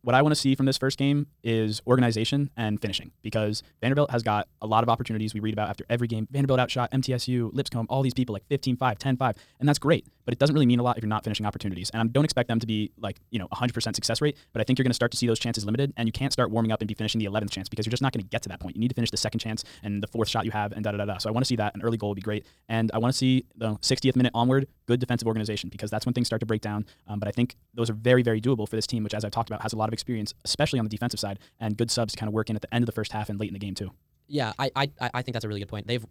What I want to see from this first game is organization and finishing because Vanderbilt has got a lot of opportunities. We read about after every game Vanderbilt outshot, MTSU, Lipscomb, all these people like 15 5, 10 5, and that's great. But it doesn't really mean a lot if you're not finishing opportunities, and I am don't expect them to be like you know a hundred percent success rate. But I think you're going to start to see those chances limited, and you can't start warming up and be finishing the eleventh chance because you're just not going to get to that point. You need to finish the second chance and the fourth shot you have, and da da da da. So I want to see that an early goal would be great, and I want to see the 60th minute onward good defensive organization because that's when things start to break down. Um, but I think. Those are very, very doable for this team, which, as I've talked about, has a lot of experience, especially on the defensive side, and good subs to kind of work in at the end of the first half and late in the game too. Yeah, I, I, I, think that's a really good point. They've